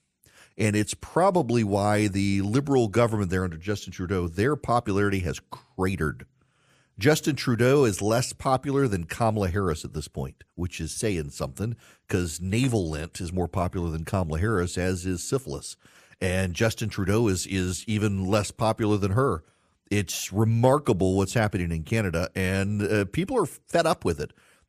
And it's probably why the liberal government there under Justin Trudeau, their popularity has cratered. Justin Trudeau is less popular than Kamala Harris at this point, which is saying something because naval lint is more popular than Kamala Harris, as is syphilis. And Justin Trudeau is, is even less popular than her. It's remarkable what's happening in Canada, and uh, people are fed up with it.